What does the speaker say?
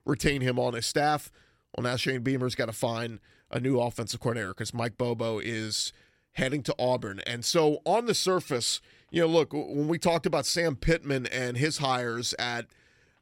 retain him on his staff. Well, now Shane Beamer's got to find a new offensive coordinator because Mike Bobo is heading to Auburn. And so on the surface, you know, look, when we talked about Sam Pittman and his hires at